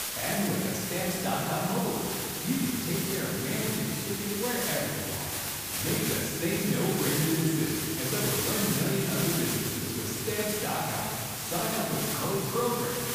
And with the Stamps.com mobile app, you can take care of mailing and shipping wherever you are. Make the same no brainer decision as over 1 million other businesses with Stamps.com. Sign up with Code PROGRAM